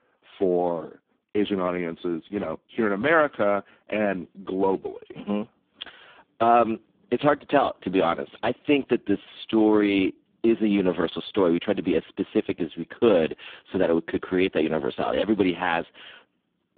for Asian audiences, you know, here in America and globally? Mm-hmm. Um, it's hard to tell, to be honest. I think that the story is a universal story we tried to be as specific as we could so that it could create that universality everybody has